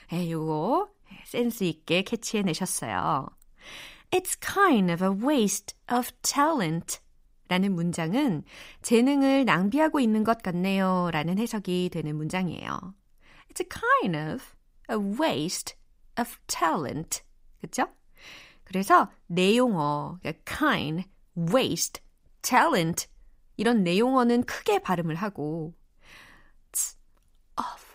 에, 이거, 센스 있게 캐치해내셨어요. It's kind of a waste of talent 라는 문장은 재능을 낭비하고 있는 것 같네요. 라는 해석이 되는 문장이에요. It's a kind of a waste of talent. 그죠? 그래서 내용어 그러니까 kind, waste, talent 이런 내용어는 크게 발음을 하고 of,